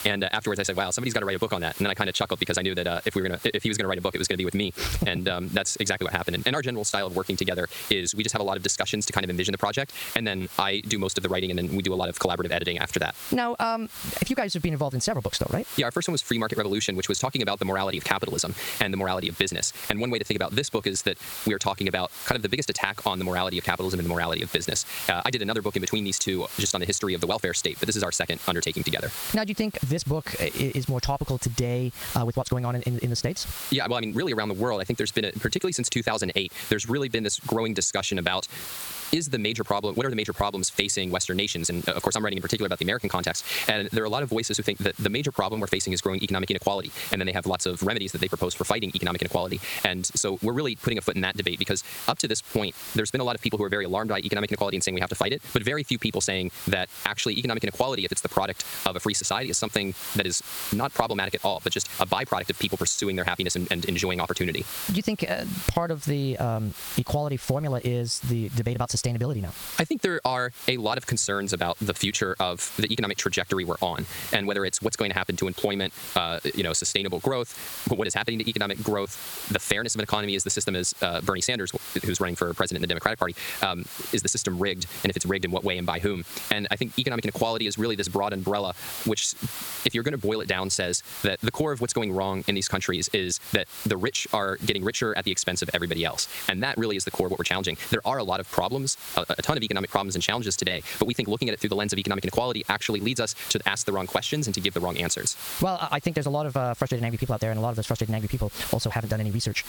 And uh, afterwards, I said, Wow, somebody's got to write a book on that. And then I kind of chuckled because I knew that uh, if we were going to, if he was going to write a book, it was going to be with me. and um, that's exactly what happened. And, and our general style of working together is we just have a lot of discussions to kind of envision the project. And then I do most of the writing, and then we do a lot of collaborative editing after that. Now, um... If you guys have been involved in several books, though, right? Yeah, our first one was Free Market Revolution, which was talking about the morality of capitalism and the morality of business. And one way to think about this book is that we are talking about kind of the biggest attack on the morality of capitalism and the morality of business. Uh, I did another book in between these two just on the history of the welfare state, but this is our second undertaking together. Now, do you think this book is more topical today, uh, with what's going on in, in in the states? Yeah, well, I mean, really around the world, I think there's been a particularly since two thousand eight. There's really been this growing discussion about. Is the major problem, what are the major problems facing Western nations? And of course, I'm writing in particular about the American context. And there are a lot of voices who think that the major problem we're facing is growing economic inequality. And then they have lots of remedies that they propose for fighting economic inequality. And so we're really putting a foot in that debate because up to this point, there's been a lot of people who are very alarmed by economic inequality and saying we have to fight it, but very few people saying that. Actually, economic inequality, if it's the product of a free society, is something that is not problematic at all, but just a byproduct of people pursuing their happiness and, and enjoying opportunity. Do you think uh, part of the um, equality formula is the debate about sustainability now? I think there are a lot of concerns about the future of the economic trajectory we're on. And whether it's what's going to happen to employment, uh, you know, sustainable growth, what is happening to economic growth, the fairness of an economy—is the system as uh, Bernie Sanders, who's running for president in the Democratic Party, um, is the system rigged? And if it's rigged, in what way and by whom? And I think economic inequality is really this broad umbrella, which, if you're going to boil it down, says. That the core of what's going wrong in these countries is that the rich are getting richer at the expense of everybody else. And that really is the core of what we're challenging. There are a lot of problems, a, a ton of economic problems and challenges today, but we think looking at it through the lens of economic inequality actually leads us to ask the wrong questions and to give the wrong answers. Well, I think there's a lot of uh, frustrated and angry people out there. And a lot of those frustrated and angry people also haven't done any research.